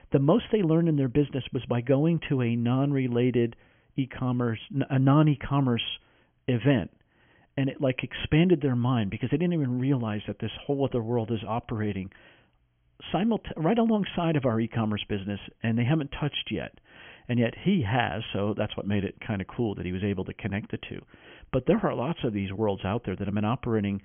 The most they learned in their business was by going to a non-related e-commerce, a non e-commerce event and it like expanded their mind because they didn't even realize that this whole other world is operating simulta- right alongside of our e-commerce business and they haven't touched yet and yet he has, so that's what made it kind of cool that he was able to connect the two. But there are lots of these worlds out there that have been operating